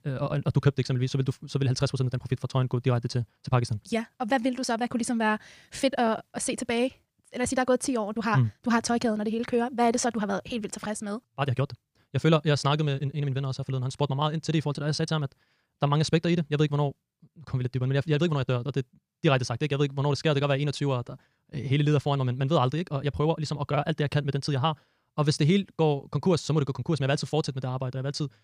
øh, og, og, og, du købte eksempelvis, så vil, du, så vil 50 af den profit fra tøjen gå direkte til, til Pakistan. Ja, og hvad vil du så? Hvad kunne ligesom være fedt at, at se tilbage? Eller sige, der er gået 10 år, og du har, mm. du tøjkæden, og det hele kører. Hvad er det så, du har været helt vildt tilfreds med? Bare det har gjort det. Jeg føler, jeg har snakket med en, en af mine venner også her forleden, han spurgte mig meget ind til det i forhold til dig. Jeg sagde til ham, at der er mange aspekter i det. Jeg ved ikke, hvornår... Nu kommer vi lidt dybere men jeg, jeg ved ikke, hvornår jeg dør. Og det er direkte sagt, ikke? Jeg ved ikke, hvornår det sker. Det kan godt være 21 år, der hele lider foran mig, men man ved aldrig, ikke? Og jeg prøver ligesom at gøre alt det, jeg kan med den tid, jeg har. Og hvis det hele går konkurs, så må det gå konkurs. Men jeg vil altid fortsætte med det arbejde, og jeg vil altid